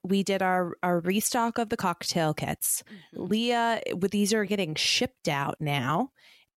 we did our, our restock of the cocktail kits. Mm-hmm. Leah, with these are getting shipped out now,